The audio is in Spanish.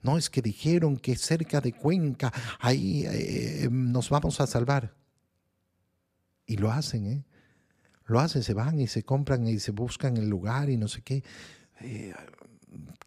No es que dijeron que cerca de Cuenca ahí eh, nos vamos a salvar y lo hacen, ¿eh? Lo hacen, se van y se compran y se buscan el lugar y no sé qué, eh,